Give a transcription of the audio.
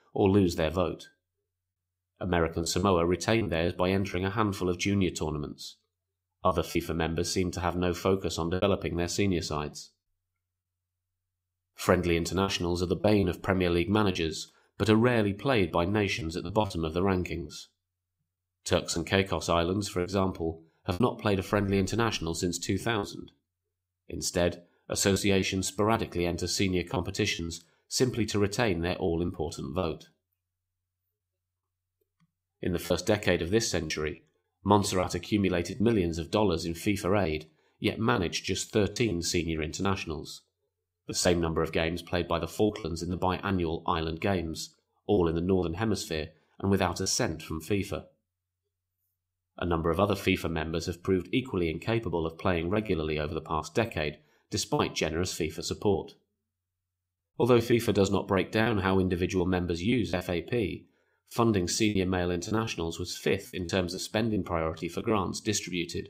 or lose their vote american samoa retained theirs by entering a handful of junior tournaments other fifa members seem to have no focus on developing their senior sides friendly internationals are the bane of premier league managers but are rarely played by nations at the bottom of the rankings turks and caicos islands, for example, have not played a friendly international since 2000. instead, associations sporadically enter senior competitions simply to retain their all important vote. in the first decade of this century, montserrat accumulated millions of dollars in fifa aid, yet managed just 13 senior internationals, the same number of games played by the falklands in the biannual island games, all in the northern hemisphere and without a cent from fifa. A number of other FIFA members have proved equally incapable of playing regularly over the past decade, despite generous FIFA support. Although FIFA does not break down how individual members use FAP, funding senior male internationals was fifth in terms of spending priority for grants distributed